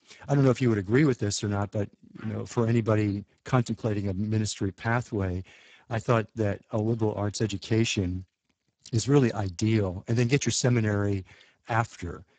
I don't know if you would agree with this or not, but you know, for anybody contemplating a ministry pathway, I thought that a liberal arts education is really ideal, and then get your seminary after